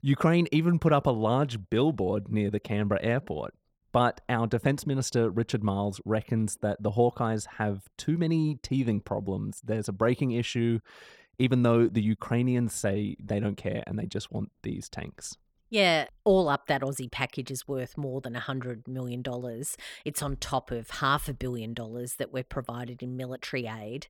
Ukraine even put up a large billboard near the Canberra airport. But, our Defence Minister Richard Miles, reckons that the Hawkeyes have too many teething problems, there's a breaking issue, even though the Ukrainians say they don't care and they just want these tanks. Yeah, all up that Aussie package is worth more than hundred million dollars. It's on top of half a billion dollars that we're provided in military aid.